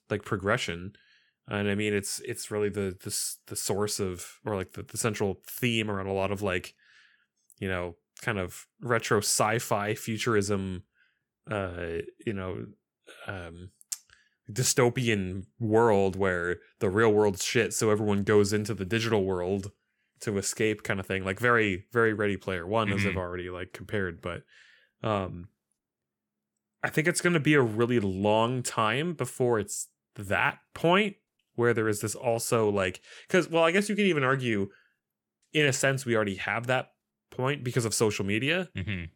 like progression and I mean, it's it's really the the, the source of or like the, the central theme around a lot of like, you know, kind of retro sci fi futurism, uh, you know, um, dystopian world where the real world's shit. So everyone goes into the digital world to escape kind of thing, like very, very ready player one mm-hmm. as I've already like compared. But um, I think it's going to be a really long time before it's that point where there is this also like because well i guess you could even argue in a sense we already have that point because of social media mm-hmm.